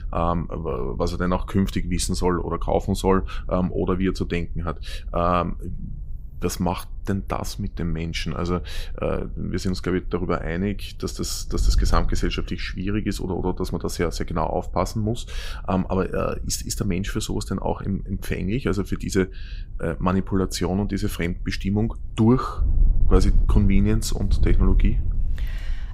ähm, was er denn auch künftig wissen soll oder kaufen soll ähm, oder wie er zu denken hat. Ähm, was macht denn das mit dem Menschen? Also äh, wir sind uns, glaube ich, darüber einig, dass das, dass das gesamtgesellschaftlich schwierig ist oder, oder dass man das sehr, sehr genau aufpassen muss. Ähm, aber äh, ist, ist der Mensch für sowas denn auch im, empfänglich, also für diese äh, Manipulation und diese Fremdbestimmung? durch, quasi, Convenience und Technologie?